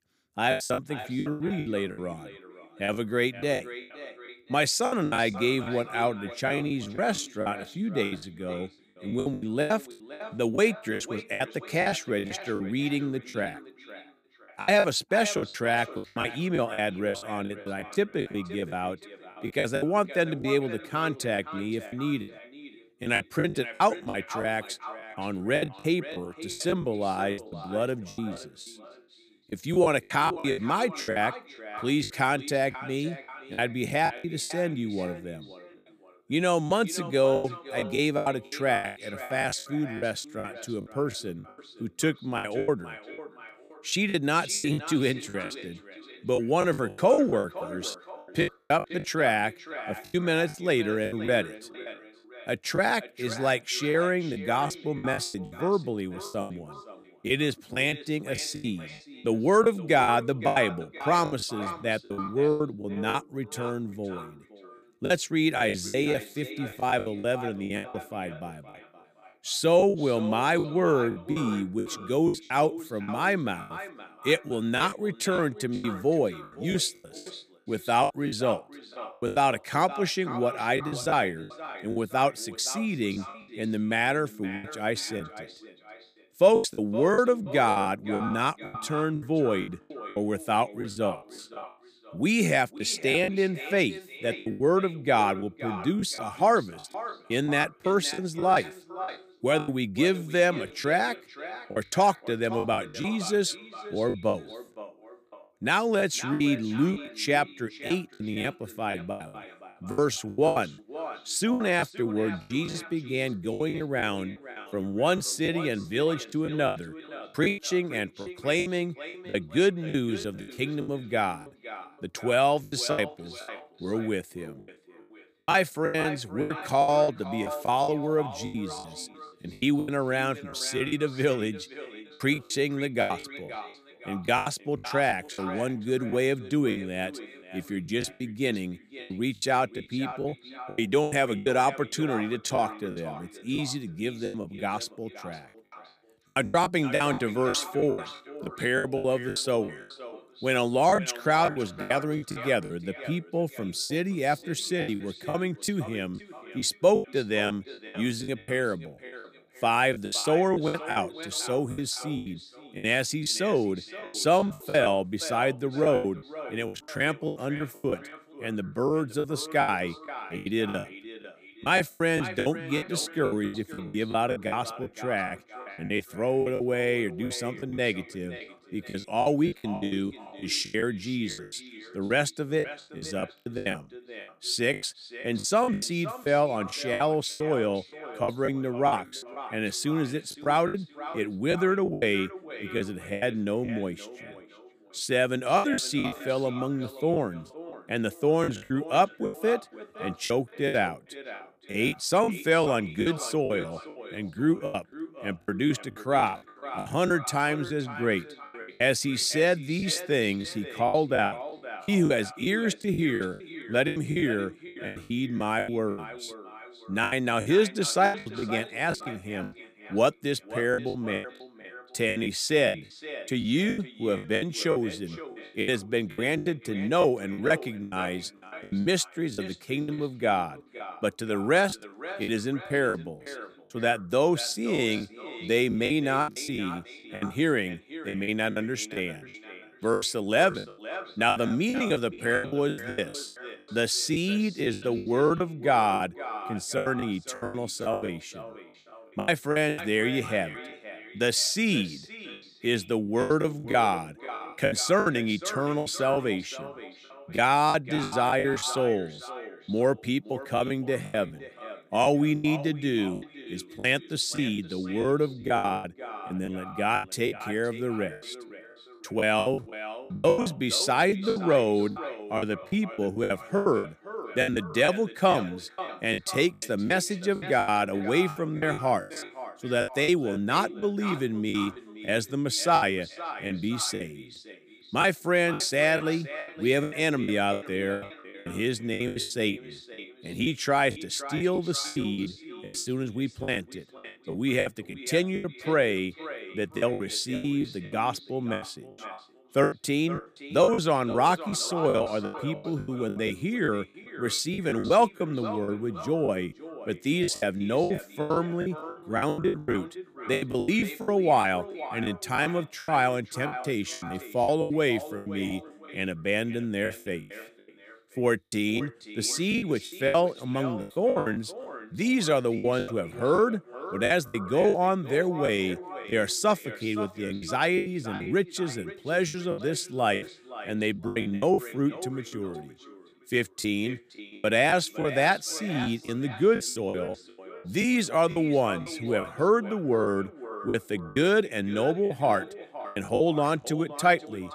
I have something for you to read later on. Have a great day. My son and I gave one out at a Chinese restaurant a few days ago, and when we left, the waitress was at the cash register reading the track. I have a special track with my email address on it that I typically give out because I want them to be able to contact me if needed. And I printed out my tracks. On red paper to symbolize the blood of Jesus. If you want a copy of my track, please contact me and I'd be happy to send you one of them. You know, months ago I gave out a track at a fast food restaurant to a person who took my order. She did not seem too interested, but one of her co workers picked up the track a few minutes later and read it. A track is like sharing the gospel message verbally with someone. It is planting a seed. The Word of God, the Bible, promises that the Word will not return void. Let's read Isaiah 55 11 in the Amplified Bible. So will my Word be which goes out from my mouth. It will not return to me void, useless, without result, without accomplishing what I desire. And without succeeding in the matter for which I sent it. Folks, the Word of God will not return void or without results. We have to stand in faith that the Word of God will produce a harvest in that person's life, whether we give them a track or talk to them about Jesus or both. Now let's read Luke chapter 8 in the Amplified Bible, verse 1. Soon afterward, Jesus began going around from one city and village to another, preaching and proclaiming the good news of the kingdom of God. The 12 disciples were with him. My friends, we're called to be a follower of Jesus, and he went around from city to village, preaching the gospel. And gospel tracts are one good way of doing that if you're just beginning to reach out to people. Or you don't have a good opportunity to talk to them. It's easy to give them a gospel track. Now, dropping down to verse 4, the parable of the sower. When a large crowd was gathering together, the people from city after city were coming to him. He spoke to them using a parable. 5. The sower went out to sow his seed, and as he sowed, some fell beside the road, and it was trampled underfoot, and the birds of the sky ate it up. My friends, don't get discouraged if you give out a gospel track and they throw it away or do something negative, because all we can do is share Jesus. The rest of it is up to them. six And some seed fell on shallow soil covering the rocks, and as soon as it sprouted, it withered away because it had no moisture. Seven other seed fell among the thorns, and the thorns grew up with it, And choked it out. Eight. Some fell on good soil and grew up and produced a crop a hundred times as great. As he said these things, he called out, He who has ears to hear, let him hear and heed my words. Nine. Now his disciples began asking him what this parable meant. Ten. He said, To you who have been chosen, it has been granted to know and recognize. The mysteries of the kingdom of God, but to the rest it is in parables, so that though seeing they may not see, and hearing they may not understand. Verse 11. Now the meaning of the parable is this the seed is the word of God concerning eternal salvation. My friends, there you have it. The seed is the word of God concerning eternal salvation. God desires souls, more people coming to heaven. All we need to do is plant the seed, the Word of God, and then let God take care of the rest. 12. Those beside the road are the people who have heard. Then the devil comes and takes the message of God away from their hearts so that they will not believe in me as the Messiah and be saved. My friends, sadly, we have an enemy out there, and his name is Satan, and he tries to steal the seed as soon as we plant it. But we have to continue to pray that they'll receive the gospel message. 13. Those on rocky soil are the people who, when they hear, receive and welcome the word with joy, but these have no firmly grounded root. They believe for a while, and in time of trial and temptation, they fall away from me and abandon their faith. 14 The seed which fell among the thorns these are the ones who have heard but as they go on their way they are suffocated with the anxieties and riches and pleasures of this life and they bring no fruit to maturity. 15 But as for that seed in the good soil these are the ones who have heard the word with a good and noble heart and hold on to it tightly.